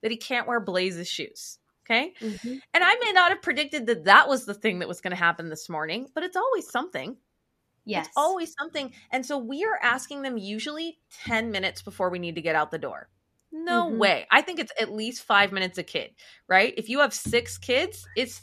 he can't wear Blaze's shoes. Okay. Mm-hmm. And I may not have predicted that that was the thing that was going to happen this morning, but it's always something. Yes. It's always something. And so we are asking them usually 10 minutes before we need to get out the door. No mm-hmm. way. I think it's at least 5 minutes a kid, right? If you have 6 kids, it's